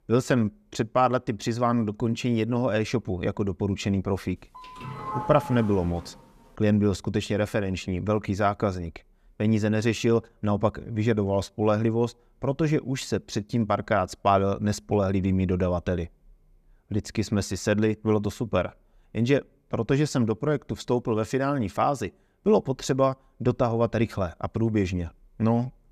Byl jsem před pár lety přizván do končení jednoho e-shopu jako doporučený profík. Uprav nebylo moc. Klient byl skutečně referenční, velký zákazník. Peníze neřešil, naopak vyžadoval spolehlivost, protože už se předtím párkrát spálil nespolehlivými dodavateli. Vždycky jsme si sedli, bylo to super. Jenže protože jsem do projektu vstoupil ve finální fázi, bylo potřeba dotahovat rychle a průběžně. No